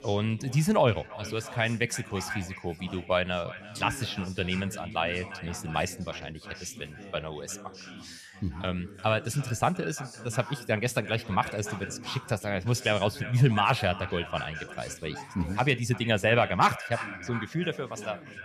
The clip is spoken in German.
Und die sind Euro. Also, du hast kein Wechselkursrisiko, wie du bei einer klassischen Unternehmensanleihe, zumindest den meisten wahrscheinlich hättest, wenn bei einer US-Bank. Mhm. Ähm, aber das Interessante ist, und das habe ich dann gestern gleich gemacht, als du mir das geschickt hast, ich muss klar rausfinden, wie viel Marge hat der Goldmann eingepreist, weil ich, mhm. ich habe ja diese Dinger selber gemacht. Ich habe so ein Gefühl dafür, was da